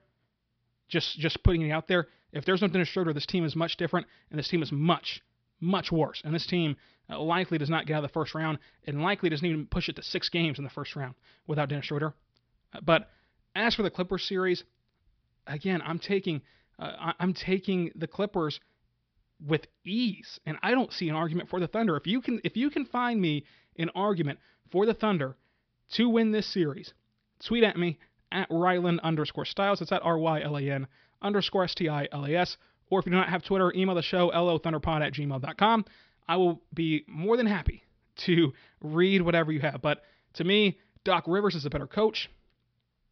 just just putting it out there, if there's no Dennis Schroeder, this team is much different and this team is much much worse, and this team likely does not get out of the first round, and likely doesn't even push it to six games in the first round without Dennis Schroeder. But as for the Clippers series, again, I'm taking uh, I'm taking the Clippers with ease, and I don't see an argument for the Thunder. If you can If you can find me an argument for the Thunder to win this series, tweet at me at Ryland_Styles. It's at R Y L A N underscore S T I L A S. Or if you don't have Twitter, email the show, lothunderpod at gmail.com. I will be more than happy to read whatever you have. But to me, Doc Rivers is a better coach.